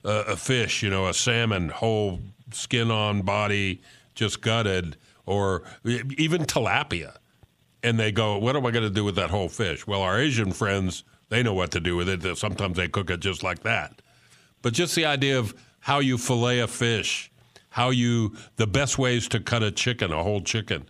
uh, fish, you know, a salmon, whole skin on body, just gutted, or even tilapia. And they go, what am I going to do with that whole fish? Well, our Asian friends, they know what to do with it. Sometimes they cook it just like that. But just the idea of how you fillet a fish, how you, the best ways to cut a chicken, a whole chicken,